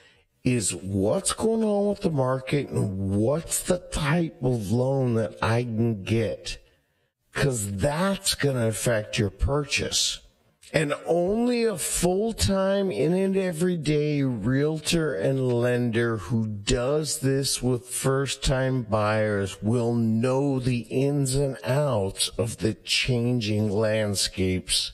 is what's going on with the market and what's the type of loan that I can get. Because that's going to affect your purchase. And only a full-time in-and-every day realtor and lender who does this with first time buyers will know the ins and outs of the changing landscapes